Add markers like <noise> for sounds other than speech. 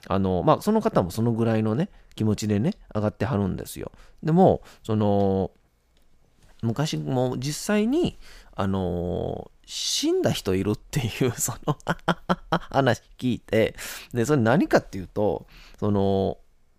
あのまあその方もそのぐらいのね気持ちでね上がってはるんですよ。でもその昔も実際に、あのー、死んだ人いるっていうその <laughs> 話聞いてでそれ何かっていうとその